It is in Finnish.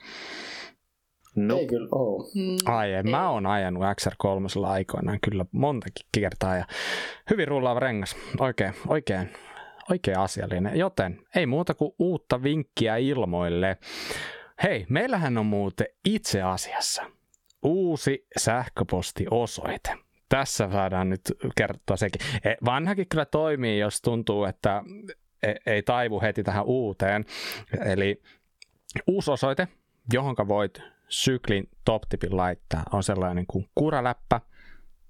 No. Ei kyllä Ai mä oon ajanut XR3 aikoinaan kyllä montakin kertaa ja hyvin rullaava rengas. Oikein, oikein, oikein asiallinen. Joten ei muuta kuin uutta vinkkiä ilmoille. Hei, meillähän on muuten itse asiassa uusi sähköpostiosoite tässä saadaan nyt kertoa sekin. Vanhakin kyllä toimii, jos tuntuu, että ei taivu heti tähän uuteen. Eli uusi osoite, johon voit syklin toptipin laittaa, on sellainen kuin kuraläppä